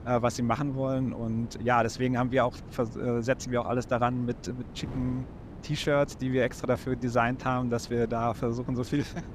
was sie machen wollen. Und ja, deswegen haben wir auch setzen wir auch alles daran mit mit schicken T-Shirts, die wir extra dafür designt haben, dass wir da versuchen, so